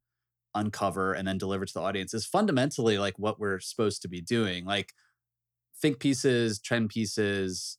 uncover and then deliver to the audience is fundamentally like what we're supposed to be doing. Like, think pieces, trend pieces,